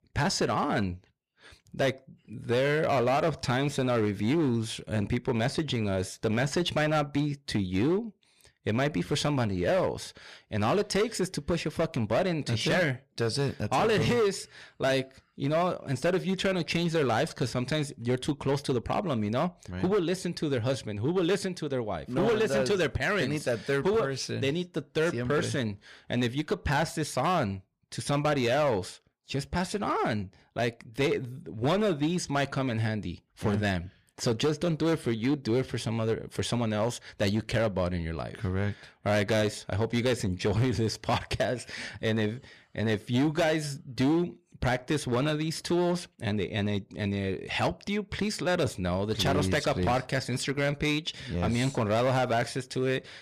pass it on, like. There are a lot of times in our reviews and people messaging us, the message might not be to you. It might be for somebody else. And all it takes is to push a fucking button to That's share. It. Does it? That's all it, it is, like, you know, instead of you trying to change their lives, because sometimes you're too close to the problem, you know? Right. Who will listen to their husband? Who will listen to their wife? No, Who will listen does. to their parents? They need that third will, person. They need the third See, person. Pretty. And if you could pass this on to somebody else just pass it on like they one of these might come in handy for yeah. them so just don't do it for you do it for some other for someone else that you care about in your life correct all right guys i hope you guys enjoy this podcast and if and if you guys do Practice one of these tools and they, and it they, and they helped you. Please let us know. The charles Tech Up Podcast Instagram page. Yes. I and Conrado have access to it.